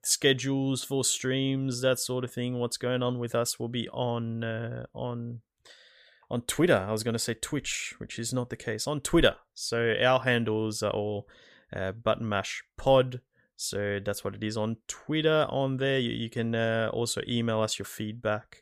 schedules for streams, that sort of thing, what's going on with us will be on uh, on on Twitter. I was gonna say Twitch, which is not the case. On Twitter. So our handles are all uh button mash pod. So that's what it is on Twitter on there. You, you can uh, also email us your feedback,